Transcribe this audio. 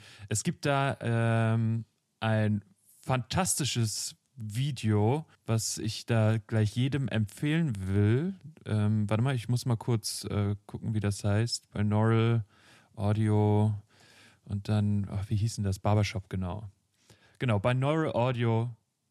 es gibt da, äh, ein fantastisches Video, was ich da gleich jedem empfehlen will. Ähm, warte mal, ich muss mal kurz äh, gucken, wie das heißt bei Neural Audio. Und dann, ach, wie hieß denn das Barbershop genau? Genau, bei Neural Audio